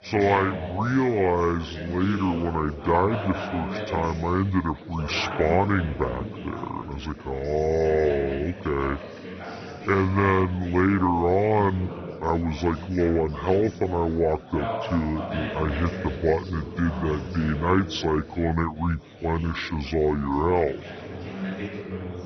So I realized later when I died the first time, I ended up respawning back there. And I was like, oh, okay. And then later on, I was like low on health and I walked up to it and I hit the button. It did that day night cycle and it replenishes all your health.